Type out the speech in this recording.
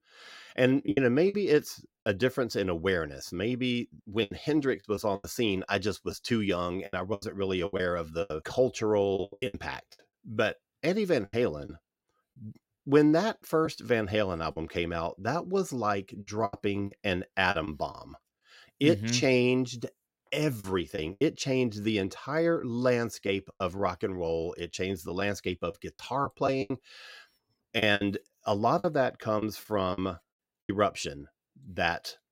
and, you know, maybe it's a difference in awareness. Maybe when Hendrix was on the scene, I just was too young and I wasn't really aware of the cultural impact. But Eddie Van Halen, when that first Van Halen album came out, that was like dropping an atom bomb. It mm-hmm. changed everything, it changed the entire landscape of rock and roll, it changed the landscape of guitar playing. And a lot of that comes from eruption that